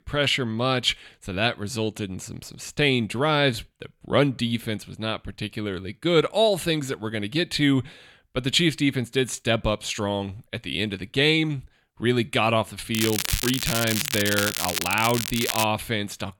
pressure much. So that resulted in some, some sustained drives. The run defense was not particularly good. All things that we're going to get to. But the Chiefs' defense did step up strong at the end of the game, really got off the field three times there, allowed the offense to